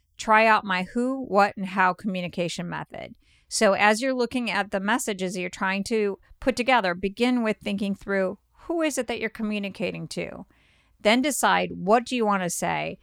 try out my who, what, and how communication method. So as you're looking at the messages that you're trying to put together, begin with thinking through who is it that you're communicating to? Then decide what do you want to say